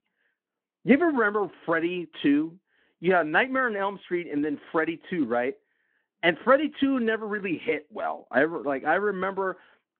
you ever remember Freddy 2? You had Nightmare on Elm Street and then Freddy 2, right? And Freddy 2 never really hit well. I, ever, like, I remember,